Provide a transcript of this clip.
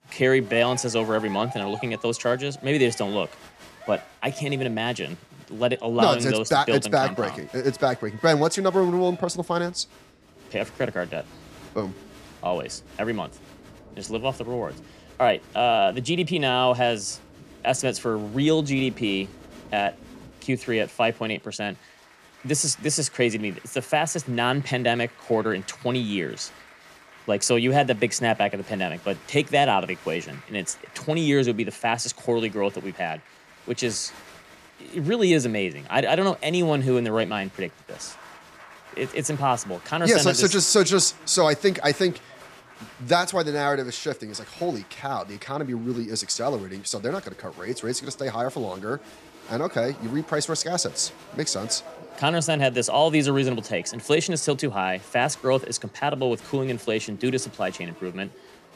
carry balances over every month and are looking at those charges? Or maybe they just don't look. But I can't even imagine letting allowing no, it's, it's those charges. Ba- it's, it's backbreaking. It's backbreaking. Ben, what's your number one rule in personal finance? Pay off credit card debt. Boom. Always. Every month. I just live off the rewards. All right. Uh the GDP now has estimates for real GDP at Q3 at 5.8%. This is, this is crazy to me. It's the fastest non-pandemic quarter in 20 years. Like, so you had the big snapback of the pandemic, but take that out of the equation and it's 20 years, would be the fastest quarterly growth that we've had, which is, it really is amazing. I, I don't know anyone who in their right mind predicted this. It, it's impossible. Yeah. So, so just, so just, so I think, I think that's why the narrative is shifting. It's like holy cow, the economy really is accelerating. So they're not going to cut rates. Rates are going to stay higher for longer. And okay, you reprice risk assets. Makes sense. Connor Stein had this. All of these are reasonable takes. Inflation is still too high. Fast growth is compatible with cooling inflation due to supply chain improvement.